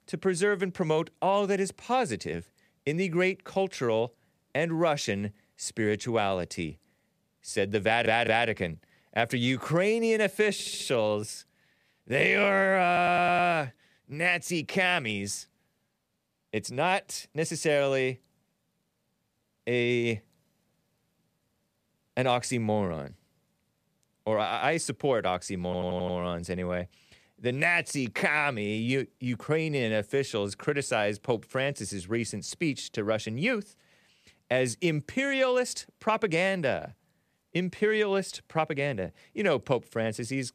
to preserve and promote all that is positive in the great cultural and Russian spirituality," said the Vatican. After Ukrainian officials, they are uh, Nazi camis. It's not necessarily a an oxymoron, or I, I support oxymorons anyway. The Nazi, Commie, U- Ukrainian officials criticized Pope Francis' recent speech to Russian youth as imperialist propaganda. Imperialist propaganda. You know Pope Francis. He's